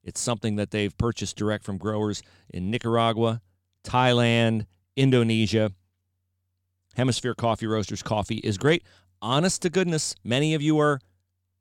It's something that they've purchased direct from growers in Nicaragua, Thailand, Indonesia. Hemisphere Coffee Roasters coffee is great. Honest to goodness, many of you are